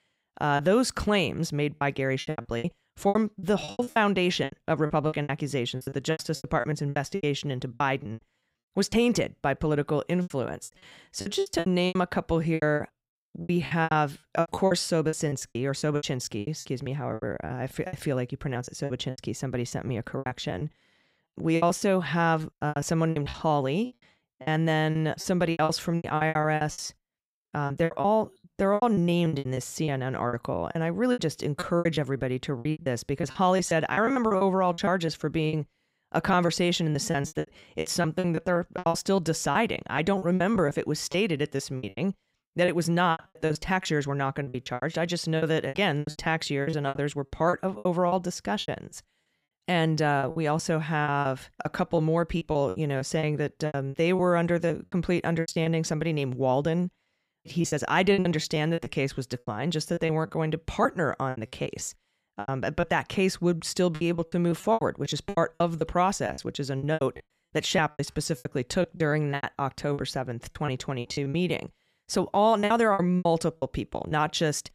Uh, those claims made by Gary Shapley form the whole foundation of Republican accusations that the Justice Department's investigation into Biden was tainted by political influence. So, just to name a couple here we have of course sobacinski or sobachinski excuse me however uh, I, f- I feel like you pronounce it sobachinski somebody sent me a correction we also have uh, someone named holly and then somebody else from the irs um, they're all they're all named in this cnn article and i really just encourage everybody to read this because holly said i remember overall charges for being a conversation in the sense that it's something that they're all still deciding i don't remember if it was stated at this meeting that it was not that those tax years were not going to be charged i just know that again those tax years and others were part of overall discussions and uh, we also have a couple more people you know saying that um, they were under the complete understanding somebody named walden he says i didn't understand that the case was declined just that they weren't going to partner on the case um, but, but that case would still be able to move forward which is part of the process which is a note that shapley specifically took during that october 7th 2022 meeting so all now there are multiple people, not just